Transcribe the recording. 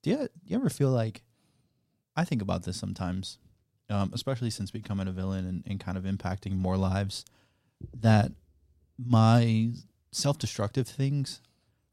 do you, you ever feel like i think about this sometimes um, especially since becoming a villain and, and kind of impacting more lives that my self-destructive things